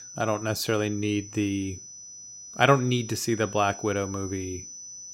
I don't necessarily need the, I don't need to see the Black Widow movie